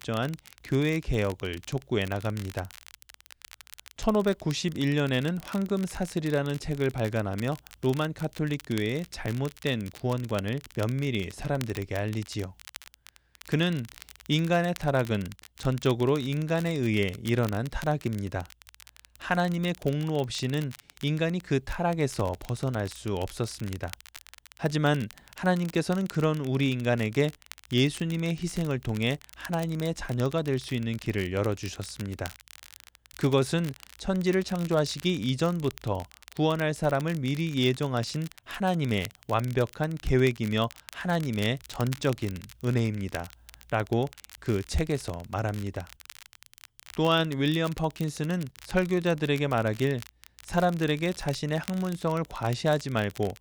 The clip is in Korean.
교회 개혁을 촉구해 나갑니다. 1591년에는 황금사슬이라는 책을 발간하며 로만 카톨릭 교회의 잘못된 구원관을 면밀히 사람들에게 알리지요. 그는 인간의 타락은 전적으로 인간에 의해 일어난 타락입니다. 하나님의 공로 없이는 인간이 그 타락에서 벗어날 수 없었습니다. 하지만 하나님께서는 그런 우리 인간에게 예수님의 희생을 통해 하나님의 자녀가 될수 있는 길을 열어주셨습니다. 그것은 천지를 창조하시기 이전부터 구원할 사람을 미리 예정하신 하나님의 완벽한 계획이며 하나님의 전적인 은혜입니다. 라고 그 책에서 말합니다. 또한 윌리엄 퍼킨스는 설교자들에게 말하길 사람들에게 자신의 학문성을 과시하지 말고